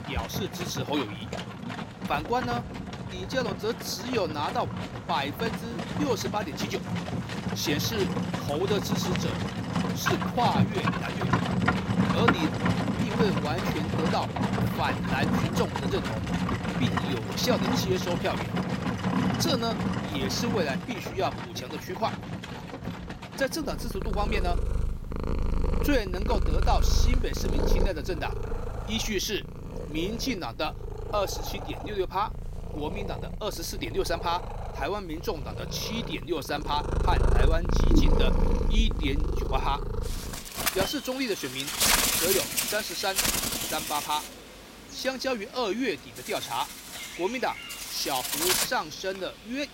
表示支持侯友谊。反观呢，李家龙则只有拿到百分之六十八点七九，显示侯的支持者是跨越蓝绿，而林并未完全得到反蓝群众的认同，并有效的接收票源。这呢，也是未来必须要补强的区块。在政党支持度方面呢？最能够得到新北市民青睐的政党，依序是民进党的二十七点六六趴，国民党的二十四点六三趴，台湾民众党的七点六三趴和台湾激进的一点九八趴。表示中立的选民则有三十三点三八趴。相较于二月底的调查，国民党小幅上升了约